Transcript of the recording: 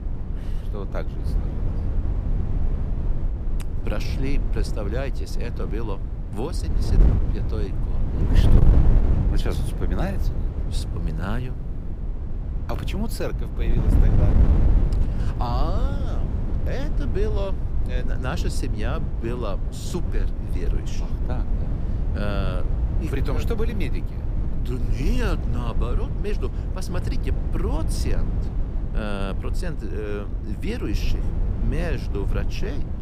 Что вот так же и сложилось? Прошли, представляете, это было 85-й год. Ну и что? Ну, сейчас вспоминается, вспоминаете, нет? Вспоминаю. А почему церковь появилась тогда? А, это было, э- наша семья была супер верующей. Ах так, да. И- При том что были медики? Да нет, наоборот, между, посмотрите процент, процент верующих между врачей.